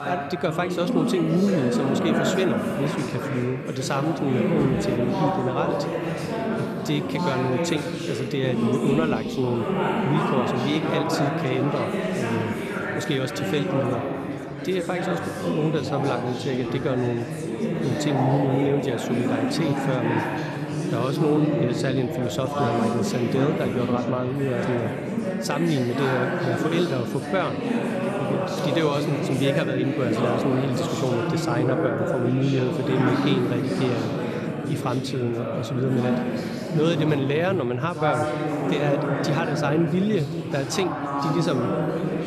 det gør faktisk også nogle ting mulige, som måske forsvinder, hvis vi kan flyve. Og det samme sådan med brugen af teknologi generelt, at det kan gøre nogle ting, altså det at vi er underlagt til nogle vilkår, som vi ikke altid kan ændre, øh, måske også tilfældigheder. Det er faktisk også nogen, der så vil argumentere, ikke, at det gør nogle, nogle ting mulige. Nu nævnte jeg solidaritet før, men der er også nogen, særligt en filosof, der hedder Michael Sandel, der har gjort ret meget ud af sådan at sammenligne med det at være forældre og få børn. Ikke? fordi det er jo også en, som vi ikke har været inde på, altså der er også sådan en hel diskussion med designerbørn, får man mulighed for det med genredigering i fremtiden osv., men at noget af det, man lærer, når man har børn, det er, at de har deres egen vilje, der er ting, de ligesom